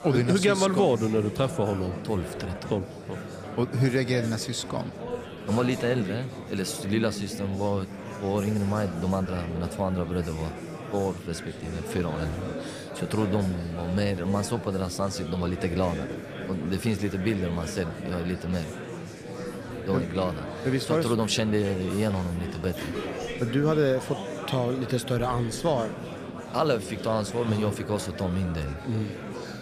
Mm. Och Och hur syskon? gammal var du när du träffade honom? 12-13. Ja. Hur reagerade dina syskon? De var lite äldre. Eller, lilla systern var två år yngre än mig. De andra, mina två andra bröder var två år respektive fyra år äldre än mig. Så jag tror de var mer... Man såg på deras ansikten, de var lite gladare. Och det finns lite bilder man ser, jag är lite mer... De är glada. Det... Jag tror de kände igen honom lite bättre. Men du hade fått ta lite större ansvar. Alla fick ta ansvar, mm. men jag fick också ta min del. Mm.